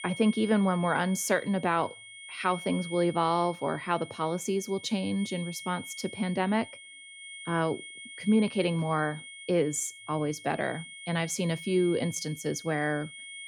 I think even when we're uncertain about how things will evolve or how the policies will change in response to pandemic, uh, communicating more is always better and i've seen a few instances where